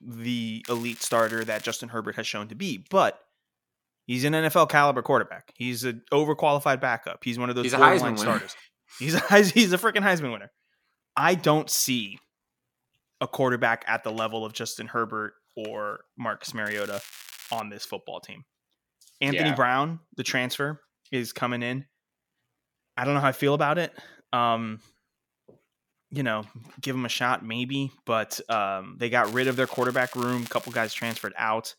the elite starter that Justin Herbert has shown to be, but he's an NFL caliber quarterback. He's an overqualified backup. He's one of those four a Heisman line winner. starters. He's a, he's a freaking Heisman winner. I don't see. A quarterback at the level of Justin Herbert or Marcus Mariota on this football team. Anthony yeah. Brown, the transfer is coming in. I don't know how I feel about it. Um, You know, give him a shot, maybe, but um, they got rid of their quarterback room. A couple guys transferred out